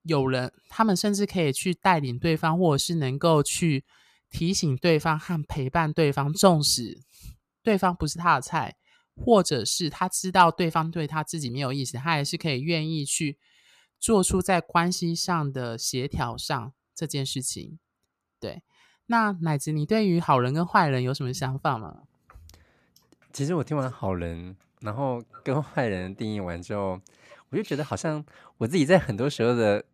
有人他们甚至可以去带领对方，或者是能够去。提醒对方和陪伴对方，纵使对方不是他的菜，或者是他知道对方对他自己没有意思，他还是可以愿意去做出在关系上的协调上这件事情。对，那奶子，你对于好人跟坏人有什么想法吗？其实我听完好人，然后跟坏人定义完之后，我就觉得好像我自己在很多时候的